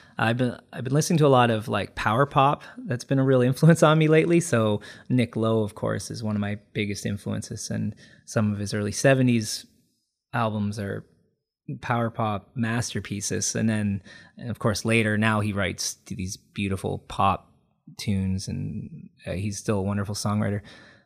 I've been I've been listening to a lot of like power pop. That's been a real influence on me lately. So Nick Lowe, of course, is one of my biggest influences, and some of his early '70s albums are power pop masterpieces. And then and of course later, now he writes these beautiful pop tunes and he's still a wonderful songwriter.